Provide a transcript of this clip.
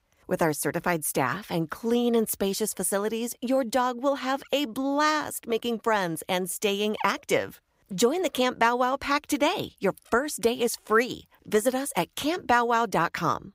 With our certified staff and clean and spacious facilities, your dog will have a blast making friends and staying active. Join the Camp Bow Wow Pack today. Your first day is free. Visit us at campbowwow.com.